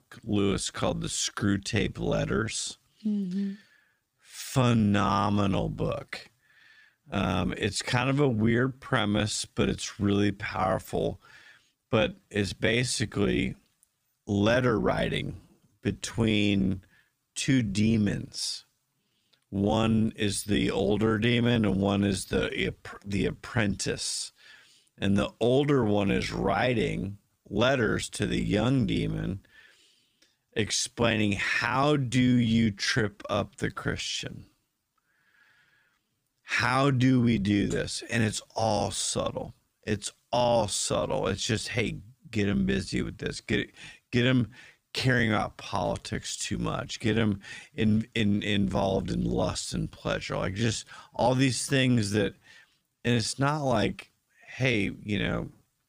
Lewis called The Screwtape Letters. Mm-hmm. Phenomenal book. Um, it's kind of a weird premise, but it's really powerful. But it's basically letter writing. Between two demons, one is the older demon, and one is the the apprentice. And the older one is writing letters to the young demon, explaining how do you trip up the Christian? How do we do this? And it's all subtle. It's all subtle. It's just hey, get him busy with this. Get get him caring about politics too much. Get him in, in, involved in lust and pleasure. Like just all these things that. And it's not like hey, you know